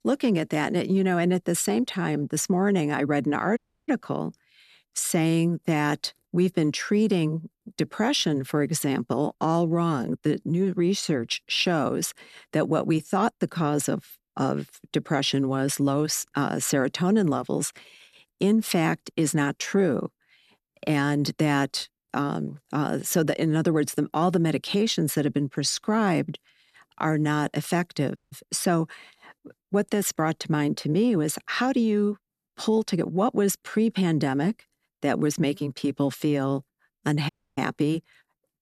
Looking at that, and it, you know, and at the same time this morning, I read an article saying that we've been treating depression, for example, all wrong. The new research shows that what we thought the cause of of depression was low uh, serotonin levels in fact, is not true, and that um, uh, so that in other words, the, all the medications that have been prescribed are not effective. so, what this brought to mind to me was how do you pull together what was pre-pandemic that was making people feel unhappy?